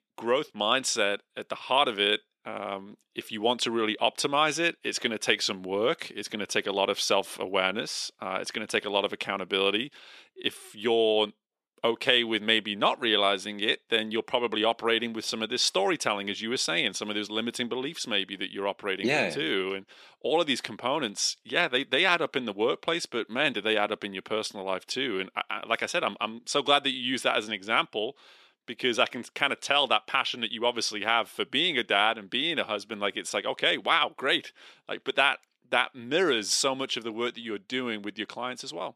growth mindset at the heart of it. Um, if you want to really optimize it, it's going to take some work. It's going to take a lot of self awareness. Uh, it's going to take a lot of accountability. If you're okay with maybe not realizing it then you're probably operating with some of this storytelling as you were saying some of those limiting beliefs maybe that you're operating yeah. with too and all of these components yeah they they add up in the workplace but man do they add up in your personal life too and I, I, like i said i'm i'm so glad that you use that as an example because i can kind of tell that passion that you obviously have for being a dad and being a husband like it's like okay wow great like but that that mirrors so much of the work that you're doing with your clients as well